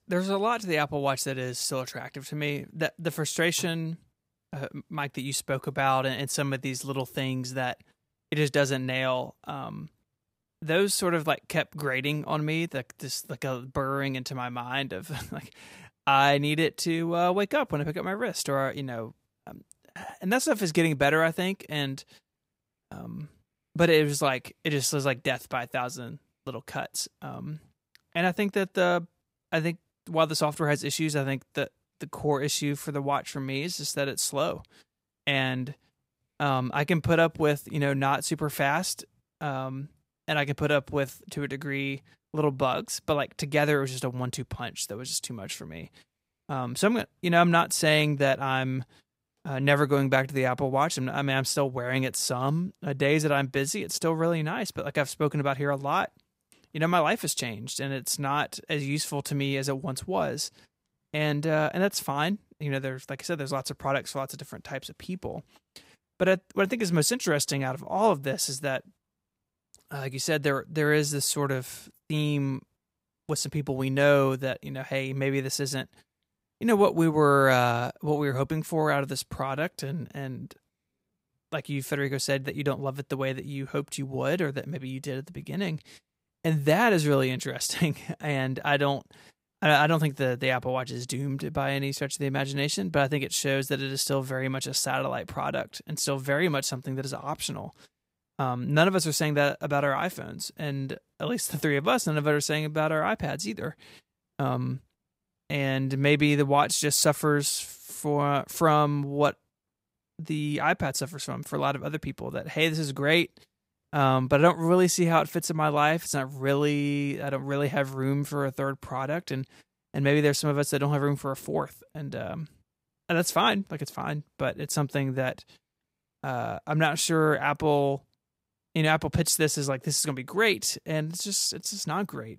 there's a lot to the Apple Watch that is still so attractive to me. That the frustration, uh, Mike, that you spoke about, and, and some of these little things that it just doesn't nail. Um, those sort of like kept grating on me, like this like a burring into my mind of like I need it to uh, wake up when I pick up my wrist, or you know, um, and that stuff is getting better, I think. And um, but it was like it just was like death by a thousand little cuts, um, and I think that the I think while the software has issues, I think the the core issue for the watch for me is just that it's slow, and um, I can put up with you know not super fast, um, and I can put up with to a degree little bugs, but like together it was just a one two punch that was just too much for me. Um, so I'm gonna you know I'm not saying that I'm uh, never going back to the Apple Watch. I'm not, I mean I'm still wearing it some days that I'm busy. It's still really nice, but like I've spoken about here a lot you know my life has changed and it's not as useful to me as it once was and uh and that's fine you know there's like i said there's lots of products for lots of different types of people but I, what i think is most interesting out of all of this is that uh, like you said there there is this sort of theme with some people we know that you know hey maybe this isn't you know what we were uh what we were hoping for out of this product and and like you federico said that you don't love it the way that you hoped you would or that maybe you did at the beginning and that is really interesting, and I don't, I don't think the the Apple Watch is doomed by any stretch of the imagination. But I think it shows that it is still very much a satellite product, and still very much something that is optional. Um, none of us are saying that about our iPhones, and at least the three of us, none of us are saying about our iPads either. Um, and maybe the watch just suffers for, from what the iPad suffers from for a lot of other people. That hey, this is great. Um, but i don't really see how it fits in my life it's not really i don't really have room for a third product and and maybe there's some of us that don't have room for a fourth and um and that's fine like it's fine but it's something that uh i'm not sure apple you know apple pitched this as like this is gonna be great and it's just it's just not